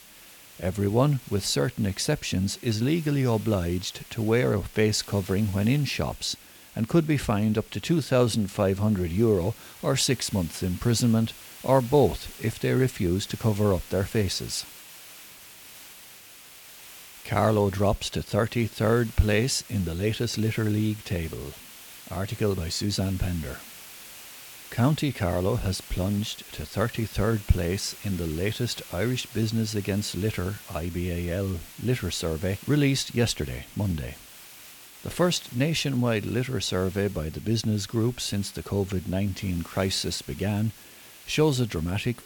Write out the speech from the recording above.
Everyone, with certain exceptions, is legally obliged to wear a face covering when in shops. And could be fined up to €2,500 or six months' imprisonment, or both, if they refuse to cover up their faces. Carlo drops to 33rd place in the latest Litter League table. Article by Suzanne Pender. County Carlo has plunged to 33rd place in the latest Irish Business Against Litter, IBAL, litter survey released yesterday, Monday. The first nationwide litter survey by the business group since the COVID 19 crisis began shows a dramatic